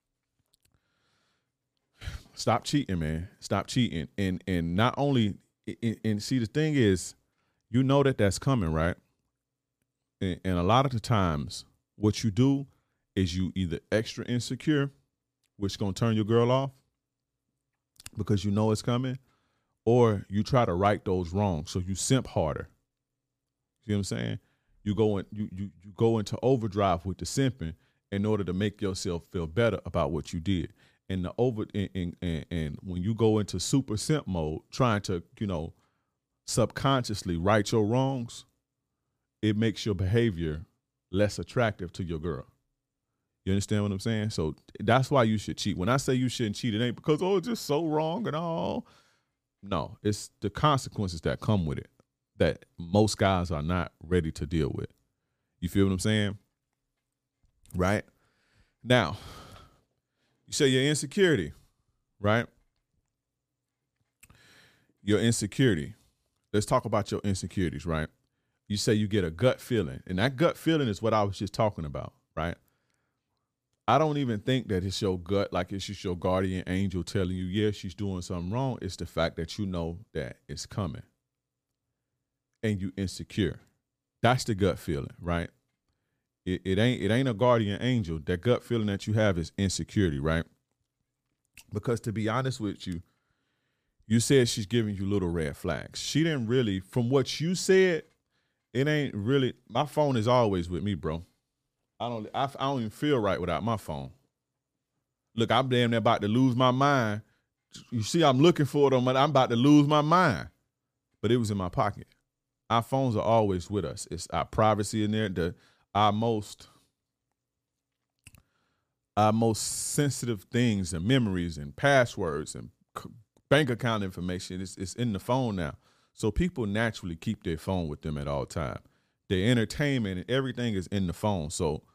stop cheating, man. Stop cheating. And and not only and, and see the thing is, you know that that's coming, right? And, and a lot of the times, what you do is you either extra insecure, which is gonna turn your girl off, because you know it's coming, or you try to right those wrong. So you simp harder. See what I'm saying? You go in, you you you go into overdrive with the simping. In order to make yourself feel better about what you did. And the over and, and, and when you go into super simp mode trying to, you know, subconsciously right your wrongs, it makes your behavior less attractive to your girl. You understand what I'm saying? So that's why you should cheat. When I say you shouldn't cheat, it ain't because oh, it's just so wrong and all. No, it's the consequences that come with it that most guys are not ready to deal with. You feel what I'm saying? Right, now, you say your insecurity, right, your insecurity, let's talk about your insecurities, right? You say you get a gut feeling, and that gut feeling is what I was just talking about, right? I don't even think that it's your gut like it's just your guardian angel telling you, yes, yeah, she's doing something wrong, it's the fact that you know that it's coming, and you insecure that's the gut feeling, right. It, it ain't it ain't a guardian angel. That gut feeling that you have is insecurity, right? Because to be honest with you, you said she's giving you little red flags. She didn't really, from what you said, it ain't really. My phone is always with me, bro. I don't I, I don't even feel right without my phone. Look, I'm damn near about to lose my mind. You see, I'm looking for it on, my I'm about to lose my mind. But it was in my pocket. Our phones are always with us. It's our privacy in there. The, our most, our most sensitive things and memories and passwords and bank account information is, is in the phone now. So people naturally keep their phone with them at all times. Their entertainment and everything is in the phone. So